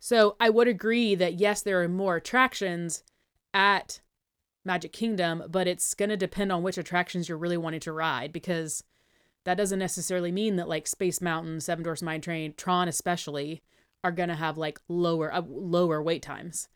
So I would agree that yes, there are more attractions at Magic Kingdom, but it's gonna depend on which attractions you're really wanting to ride because that doesn't necessarily mean that like Space Mountain, Seven Doors Mine Train, Tron especially are gonna have like lower uh, lower wait times